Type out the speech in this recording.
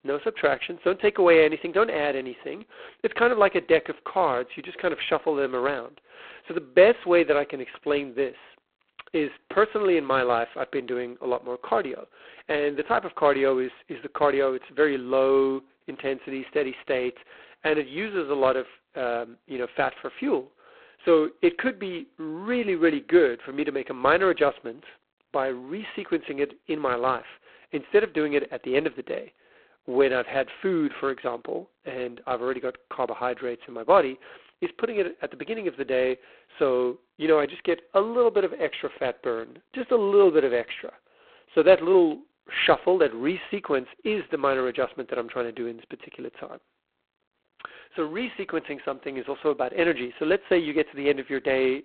no subtractions, don't take away anything, don't add anything. It's kind of like a deck of cards, you just kind of shuffle them around. So, the best way that I can explain this is personally in my life i've been doing a lot more cardio and the type of cardio is, is the cardio it's very low intensity steady state and it uses a lot of um, you know fat for fuel so it could be really really good for me to make a minor adjustment by resequencing it in my life instead of doing it at the end of the day when I've had food, for example, and I've already got carbohydrates in my body, is putting it at the beginning of the day. So, you know, I just get a little bit of extra fat burn, just a little bit of extra. So, that little shuffle, that resequence is the minor adjustment that I'm trying to do in this particular time. So, resequencing something is also about energy. So, let's say you get to the end of your day